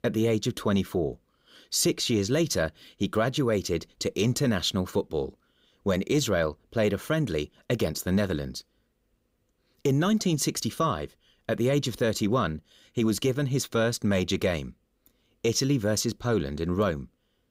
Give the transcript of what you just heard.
at the age of 24. Six years later, he graduated to international football when Israel played a friendly against the Netherlands. In 1965, at the age of 31, he was given his first major game, Italy versus Poland in Rome.